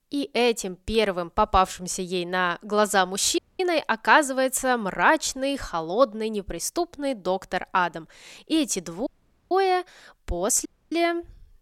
И этим первым попавшимся ей на глаза мужчиной оказывается мрачный, холодный, неприступный доктор Адам. И эти двое после